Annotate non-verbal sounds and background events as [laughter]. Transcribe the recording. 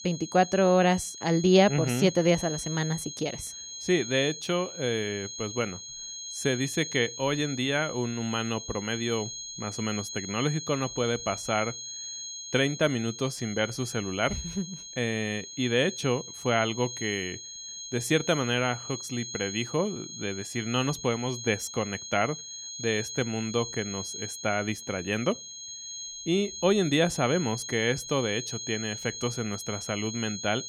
24 horas al día, por 7 uh-huh. días a la semana, si quieres. Sí, de hecho, eh, pues bueno, se dice que hoy en día un humano promedio más o menos tecnológico no puede pasar 30 minutos sin ver su celular. [laughs] eh, y de hecho fue algo que... De cierta manera, Huxley predijo de decir, no nos podemos desconectar de este mundo que nos está distrayendo. Y hoy en día sabemos que esto de hecho tiene efectos en nuestra salud mental,